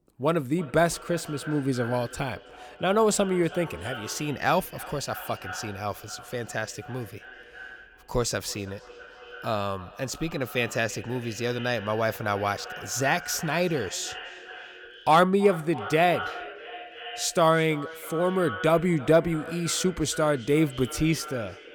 one of the best Christmas movies of all time. Now I know what some of you are thinking. Have you seen Elf? Of course, I've fucking seen Elf. It's a fantastic movie. Of course, I've seen it. Um, and speaking of fantastic movies, the other night my wife and I watched Zack Snyder's Army of the Dead, starring former WWE superstar Dave Batista